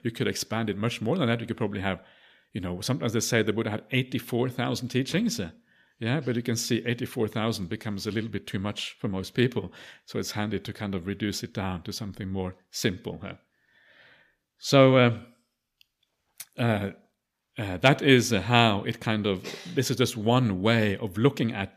You could expand it much more than that. You could probably have, you know, sometimes they say the Buddha had 84,000 teachings. Uh, yeah but you can see 84000 becomes a little bit too much for most people so it's handy to kind of reduce it down to something more simple huh? so uh, uh, uh, that is how it kind of this is just one way of looking at